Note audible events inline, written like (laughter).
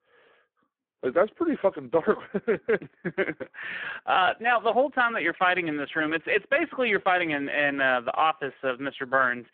like that's pretty fucking dark (laughs) (laughs) uh now the whole time that you're fighting in this room it's it's basically you're fighting in in uh the office of mr burns